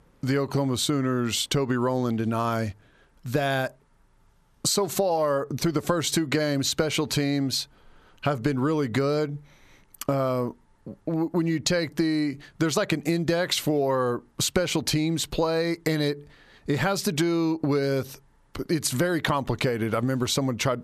the Oklahoma Sooners, Toby Rowland and I, that so far through the first two games, special teams – have been really good. Uh, w- when you take the, there's like an index for special teams play, and it it has to do with, it's very complicated. I remember someone tried,